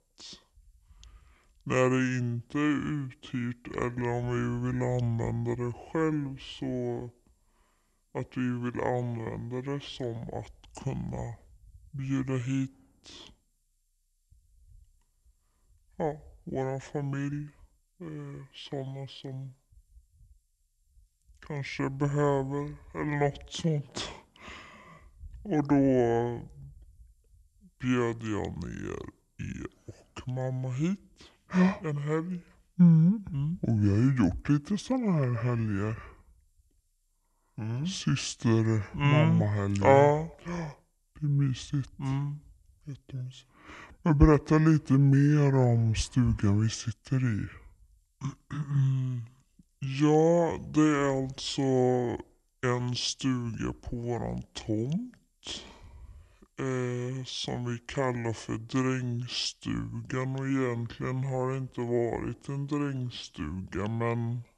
när det inte är uthyrt, eller om vi vill använda det själv, så att vi vill använda det som att kunna bjuda hit ja, vår familj, sådana som kanske behöver, eller något sånt. Och då bjöd jag ner er och mamma hit ja. en helg. Mm. Mm. Och vi har ju gjort lite sådana här helger, syster-mamma-helger. Mm. Ja. Det är mysigt. Mm. Men berätta lite mer om stugan vi sitter i. Ja, det är alltså en stuga på vår tomt. Eh, som vi kallar för drängstugan. Och egentligen har det inte varit en drängstuga, men...